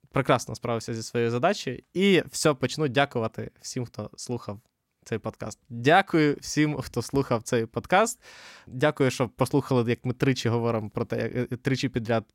Прекрасно справився зі своєю задачею. І все почну дякувати всім, хто слухав. Цей подкаст дякую всім, хто слухав цей подкаст. Дякую, що послухали, як ми тричі говоримо про те, тричі підряд